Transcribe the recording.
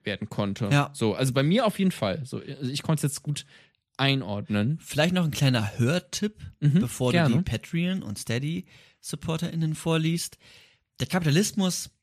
werden konnte. Ja. So, also bei mir auf jeden Fall. So, ich konnte es jetzt gut einordnen. Vielleicht noch ein kleiner Hörtipp, mhm, bevor gern. du die Patreon- und Steady-SupporterInnen vorliest. Der Kapitalismus